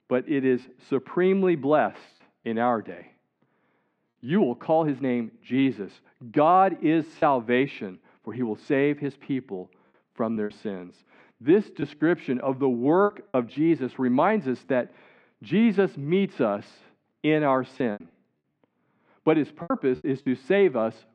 but it is supremely blessed in our day. You will call his name Jesus. God is salvation. For he will save his people from their sins. This description of the work of Jesus reminds us that Jesus meets us in our sin, but his purpose is to save us